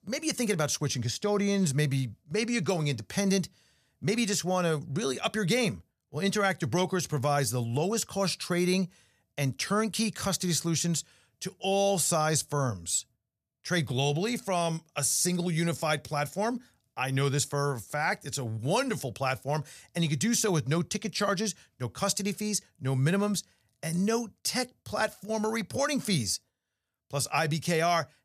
maybe you're thinking about switching custodians, maybe maybe you're going independent maybe you just want to really up your game well interactive brokers provides the lowest cost trading and turnkey custody solutions to all size firms trade globally from a single unified platform i know this for a fact it's a wonderful platform and you can do so with no ticket charges no custody fees no minimums and no tech platform or reporting fees plus ibkr